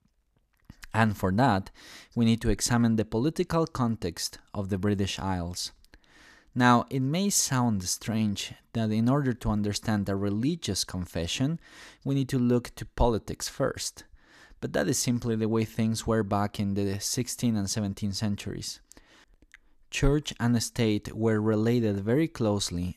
And for that, we need to examine the political context of the British Isles. Now, it may sound strange that in order to understand a religious confession, we need to look to politics first. But that is simply the way things were back in the 16th and 17th centuries. Church and state were related very closely,